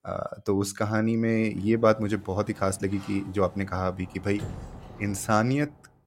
तो उस कहानी में ये बात मुझे बहुत ही खास लगी कि जो आपने कहा अभी कि भाई इंसानियत